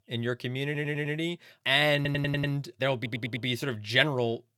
in your community. And there will be sort of general